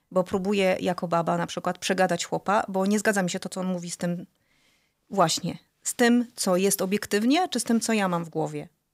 bo próbuję jako baba na przykład przegadać chłopa, bo nie zgadza mi się to, co on mówi z tym właśnie, z tym, co jest obiektywnie, czy z tym, co ja mam w głowie.